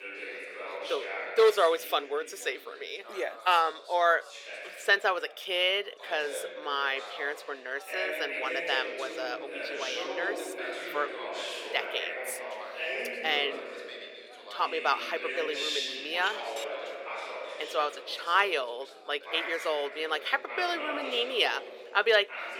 those those are always fun words to say for me. Yes. Um, or since I was a kid, cause my parents were nurses and one of them was a OBGYN nurse for decades and taught me about hyperbilly And so I was a child, like eight years old, being like, hyperbilly I'd be like,